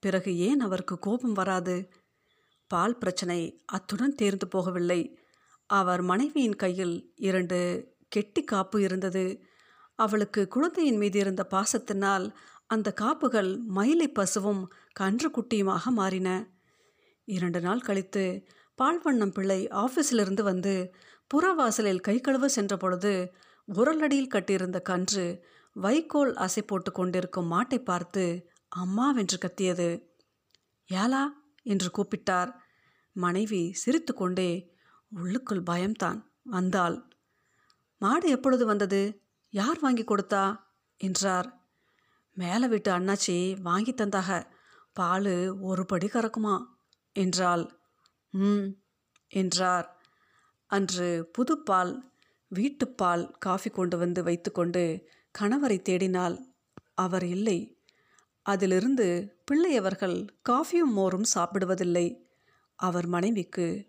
பிறகு ஏன் அவருக்கு கோபம் வராது பால் பிரச்சனை அத்துடன் தேர்ந்து போகவில்லை அவர் மனைவியின் கையில் இரண்டு கெட்டி காப்பு இருந்தது அவளுக்கு குழந்தையின் மீது இருந்த பாசத்தினால் அந்த காப்புகள் மயிலை பசுவும் கன்று குட்டியுமாக மாறின இரண்டு நாள் கழித்து பால்வண்ணம் பிள்ளை ஆஃபீஸிலிருந்து வந்து புறவாசலில் கை கழுவ சென்ற பொழுது உரலடியில் கட்டியிருந்த கன்று வைக்கோல் அசை போட்டு கொண்டிருக்கும் மாட்டை பார்த்து அம்மாவென்று கத்தியது யாலா என்று கூப்பிட்டார் மனைவி சிரித்து கொண்டே உள்ளுக்குள் பயம்தான் வந்தாள் மாடு எப்பொழுது வந்தது யார் வாங்கி கொடுத்தா என்றார் மேலே விட்டு அண்ணாச்சி வாங்கி தந்தாக பால் ஒரு படி கறக்குமா என்றாள் ம் என்றார் அன்று புதுப்பால் வீட்டுப்பால் காஃபி கொண்டு வந்து வைத்து கொண்டு கணவரை தேடினால் அவர் இல்லை அதிலிருந்து பிள்ளையவர்கள் காஃபியும் மோரும் சாப்பிடுவதில்லை அவர் மனைவிக்கு